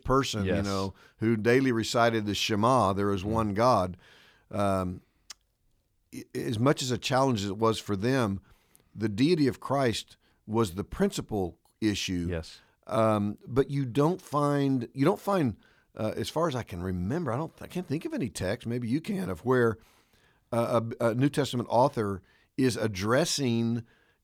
person, yes. you know, who daily recited the Shema, there is mm-hmm. one God. Um, as much as a challenge as it was for them, the deity of Christ was the principal issue. Yes, um, but you don't find you don't find uh, as far as I can remember, I don't, th- I can't think of any text. Maybe you can, of where uh, a, a New Testament author is addressing